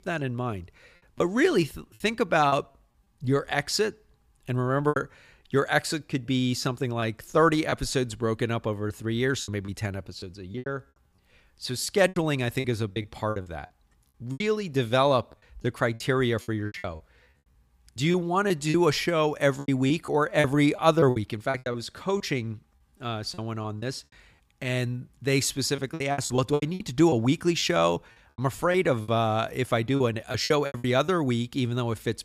that in mind but really th- think about your exit. And remember, your exit could be something like 30 episodes broken up over three years, so maybe 10 episodes a year. So, scheduling, I think, is a big part of that. Really develop the criteria for your show. Do you want to do a show every week or every other week? In fact, I was coaching uh, someone on this, and they specifically asked, Well, do I need to do a weekly show? i'm afraid of uh, if i do an, a show every other week even though it fits